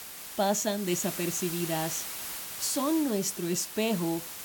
pasan desapercibidas. Son nuestro espejo